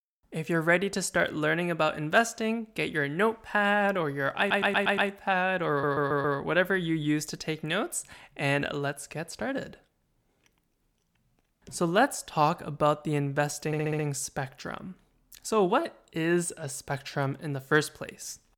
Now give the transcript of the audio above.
If you're ready to start learning about investing, get your notepad or your iPad or whatever you use to take notes and let's get started. So, let's talk about the investing spectrum. So, what is a spectrum in the first place?